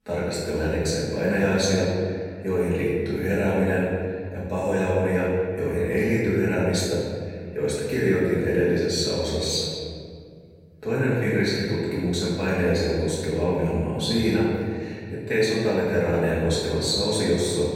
tarkastella erikseen painajaisia, joihin liittyy herääminen, ja pahoja unia, joihin ei liity heräämistä, joista kirjoitin edellisessä osassa. Toinen FinRiskitutkimuksen painajaisia koskeva ongelma on siinä, ettei sotaveteraaneja koskevassa osiossa